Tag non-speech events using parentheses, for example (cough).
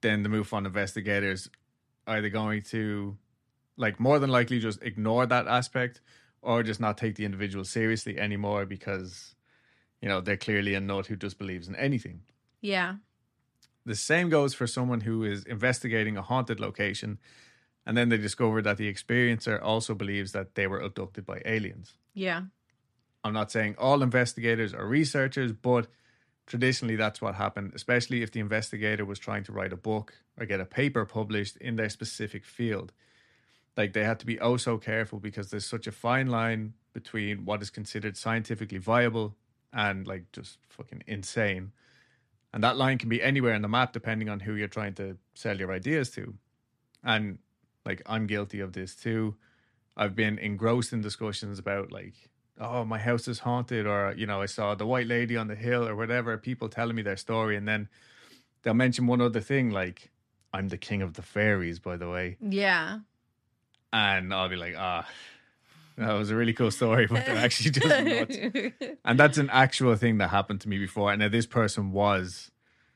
then the move on investigators are either going to, like, more than likely, just ignore that aspect, or just not take the individual seriously anymore because, you know, they're clearly a nut who just believes in anything. Yeah. The same goes for someone who is investigating a haunted location, and then they discover that the experiencer also believes that they were abducted by aliens. Yeah. I'm not saying all investigators are researchers, but traditionally that's what happened, especially if the investigator was trying to write a book or get a paper published in their specific field. Like they had to be oh so careful because there's such a fine line between what is considered scientifically viable and like just fucking insane. And that line can be anywhere on the map depending on who you're trying to sell your ideas to. And like I'm guilty of this too. I've been engrossed in discussions about like, Oh, my house is haunted, or you know, I saw the white lady on the hill or whatever, people telling me their story, and then they'll mention one other thing, like, I'm the king of the fairies, by the way. Yeah. And I'll be like, ah. Oh, that was a really cool story, but (laughs) they actually doing (just) not. (laughs) and that's an actual thing that happened to me before. And this person was